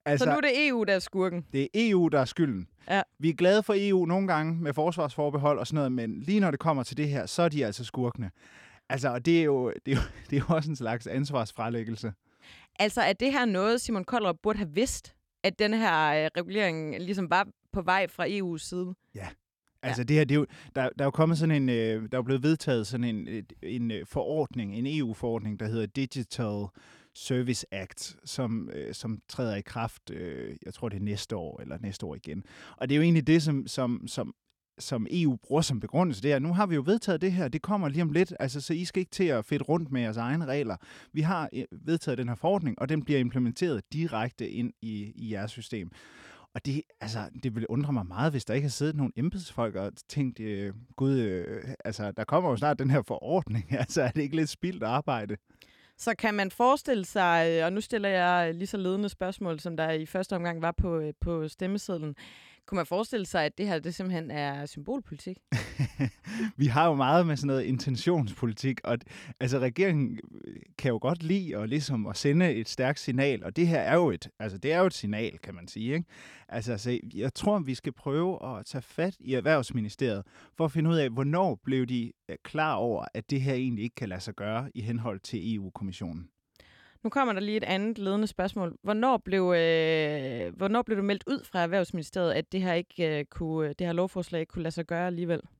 Altså, så nu er det EU, der er skurken? Det er EU, der er skylden. Ja. Vi er glade for EU nogle gange med forsvarsforbehold og sådan noget, men lige når det kommer til det her, så er de altså skurkende. Altså, og det er, jo, det, er jo, det er jo også en slags ansvarsfremlæggelse. Altså er det her noget, Simon Koldrup burde have vidst, at den her regulering ligesom var på vej fra EU's side? Ja. Ja. Altså det her, det er jo, der, der er jo blevet vedtaget sådan en, en forordning, en EU-forordning, der hedder Digital Service Act, som, som træder i kraft, jeg tror det er næste år eller næste år igen. Og det er jo egentlig det, som, som, som, som EU bruger som begrundelse. Det er, nu har vi jo vedtaget det her, det kommer lige om lidt, altså, så I skal ikke til at finde rundt med jeres egne regler. Vi har vedtaget den her forordning, og den bliver implementeret direkte ind i, i jeres system. Og det altså, de ville undre mig meget hvis der ikke havde siddet nogen embedsfolk og tænkt, gud, altså der kommer jo snart den her forordning. Altså er det ikke lidt spildt arbejde? Så kan man forestille sig og nu stiller jeg lige så ledende spørgsmål som der i første omgang var på på stemmesedlen. Kunne man forestille sig, at det her det simpelthen er symbolpolitik? vi har jo meget med sådan noget intentionspolitik, og altså, regeringen kan jo godt lide at, ligesom, at sende et stærkt signal, og det her er jo et, altså, det er jo et signal, kan man sige. Ikke? Altså, altså, jeg tror, vi skal prøve at tage fat i Erhvervsministeriet for at finde ud af, hvornår blev de klar over, at det her egentlig ikke kan lade sig gøre i henhold til EU-kommissionen. Nu kommer der lige et andet ledende spørgsmål. Hvornår blev, øh, hvornår blev du meldt ud fra Erhvervsministeriet, at det her, ikke, øh, kunne, det her lovforslag ikke kunne lade sig gøre alligevel?